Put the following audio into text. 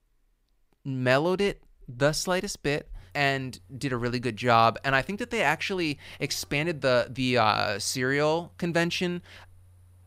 mellowed it the slightest bit and did a really good job and i think that they actually expanded the the uh serial convention